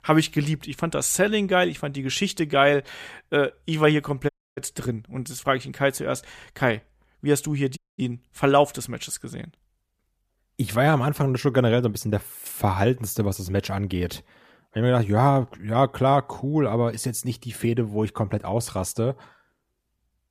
habe ich geliebt. Ich fand das Selling geil, ich fand die Geschichte geil. Äh, ich war hier komplett drin und jetzt frage ich den Kai zuerst: Kai, wie hast du hier den Verlauf des Matches gesehen? Ich war ja am Anfang schon generell so ein bisschen der Verhaltenste, was das Match angeht. Ich habe mir gedacht, ja, ja, klar, cool, aber ist jetzt nicht die Fehde, wo ich komplett ausraste.